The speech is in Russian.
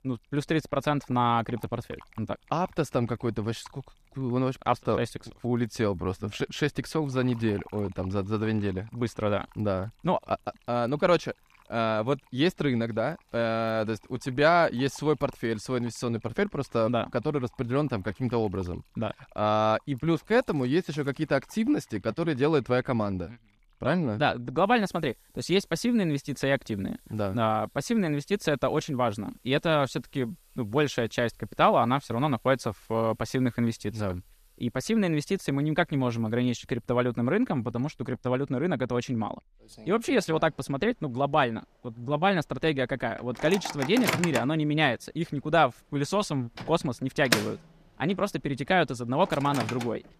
Ну, плюс 30% на криптопортфель, ну так. Аптос там какой-то, вообще, сколько, он вообще Аптас просто улетел просто, 6 иксов за неделю, ой, там, за, за 2 недели. Быстро, да. Да. Ну, а, а, ну короче, а, вот есть рынок, да, а, то есть у тебя есть свой портфель, свой инвестиционный портфель просто, да. который распределен там каким-то образом. Да. А, и плюс к этому есть еще какие-то активности, которые делает твоя команда правильно да глобально смотри то есть есть пассивные инвестиции и активные да, да пассивные инвестиции это очень важно и это все таки ну, большая часть капитала она все равно находится в пассивных инвестициях да. и пассивные инвестиции мы никак не можем ограничить криптовалютным рынком потому что криптовалютный рынок это очень мало и вообще если вот так посмотреть ну глобально вот глобальная стратегия какая вот количество денег в мире оно не меняется их никуда в пылесосом в космос не втягивают они просто перетекают из одного кармана в другой.